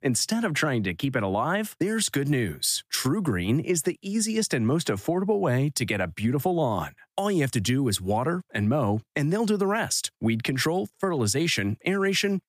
instead of trying to keep it alive, there's good news. True Green is the easiest and most affordable way to get a beautiful lawn. All you have to do is water and mow, and they'll do the rest: weed control, fertilization, aeration,